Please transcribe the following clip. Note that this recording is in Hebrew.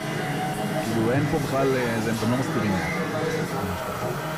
כאילו, אין פה בכלל, הם גם לא מסתירים את זה, ממש ככה.